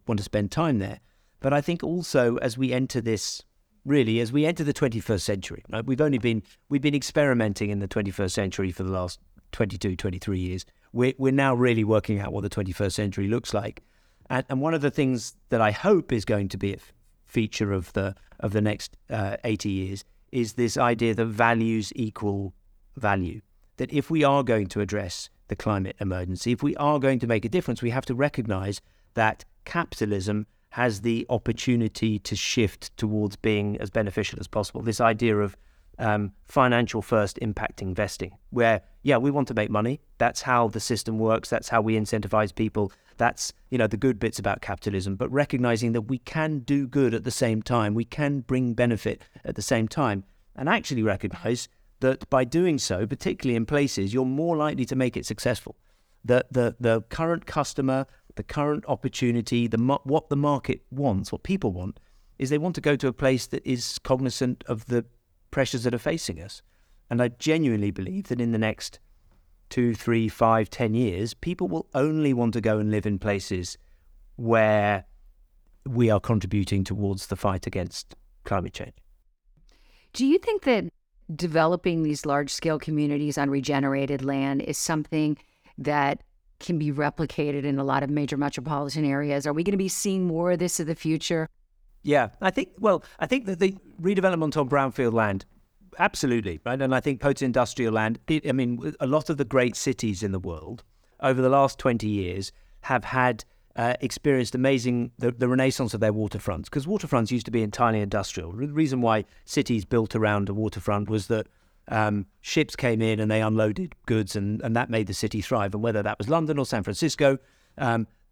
want to spend time there but I think also as we enter this really as we enter the 21st century right? we've only been we've been experimenting in the 21st century for the last 22 23 years we're, we're now really working out what the 21st century looks like and, and one of the things that I hope is going to be if feature of the of the next uh, 80 years is this idea that values equal value that if we are going to address the climate emergency if we are going to make a difference we have to recognize that capitalism has the opportunity to shift towards being as beneficial as possible this idea of um, financial first, impact investing. Where, yeah, we want to make money. That's how the system works. That's how we incentivize people. That's you know the good bits about capitalism. But recognizing that we can do good at the same time, we can bring benefit at the same time, and actually recognize that by doing so, particularly in places, you're more likely to make it successful. That the the current customer, the current opportunity, the what the market wants, what people want, is they want to go to a place that is cognizant of the pressures that are facing us and i genuinely believe that in the next two three five ten years people will only want to go and live in places where we are contributing towards the fight against climate change do you think that developing these large scale communities on regenerated land is something that can be replicated in a lot of major metropolitan areas are we going to be seeing more of this in the future yeah, I think well, I think that the redevelopment on brownfield land, absolutely, right. And I think post-industrial land. I mean, a lot of the great cities in the world over the last twenty years have had uh, experienced amazing the, the renaissance of their waterfronts because waterfronts used to be entirely industrial. The reason why cities built around a waterfront was that um, ships came in and they unloaded goods and and that made the city thrive. And whether that was London or San Francisco. Um,